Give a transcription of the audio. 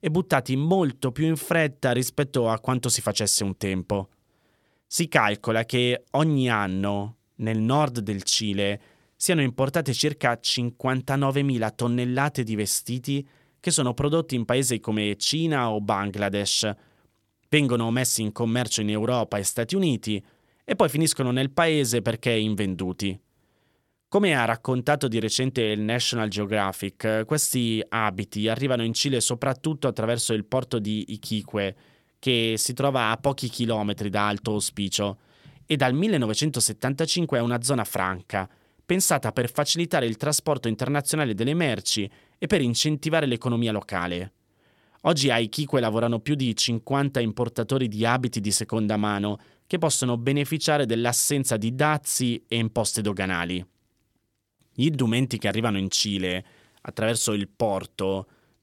e buttati molto più in fretta rispetto a quanto si facesse un tempo. Si calcola che ogni anno, nel nord del Cile, siano importate circa 59.000 tonnellate di vestiti che sono prodotti in paesi come Cina o Bangladesh. Vengono messi in commercio in Europa e Stati Uniti. E poi finiscono nel paese perché invenduti. Come ha raccontato di recente il National Geographic, questi abiti arrivano in Cile soprattutto attraverso il porto di Iquique, che si trova a pochi chilometri da Alto Ospicio, e dal 1975 è una zona franca, pensata per facilitare il trasporto internazionale delle merci e per incentivare l'economia locale. Oggi a Iquique lavorano più di 50 importatori di abiti di seconda mano che possono beneficiare dell'assenza di dazi e imposte doganali. Gli indumenti che arrivano in Cile, attraverso il porto,